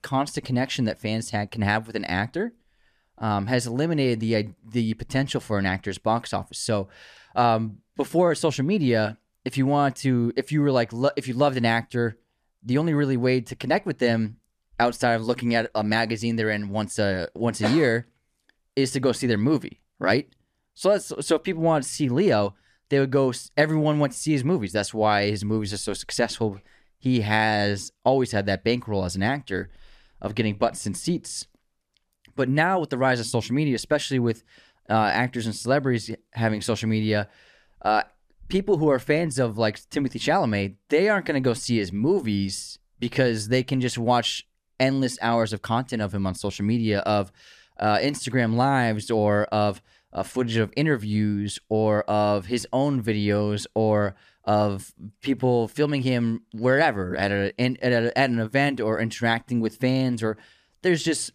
constant connection that fans had, can have with an actor um, has eliminated the the potential for an actor's box office. So, um, before social media, if you want to, if you were like lo- if you loved an actor, the only really way to connect with them outside of looking at a magazine they're in once a once a year is to go see their movie, right? So, that's, so if people wanted to see Leo, they would go. Everyone wants to see his movies. That's why his movies are so successful. He has always had that bankroll as an actor, of getting butts in seats. But now with the rise of social media, especially with uh, actors and celebrities having social media, uh, people who are fans of like Timothy Chalamet they aren't going to go see his movies because they can just watch endless hours of content of him on social media, of uh, Instagram lives or of uh, footage of interviews or of his own videos or of people filming him wherever at a, at a at an event or interacting with fans or there's just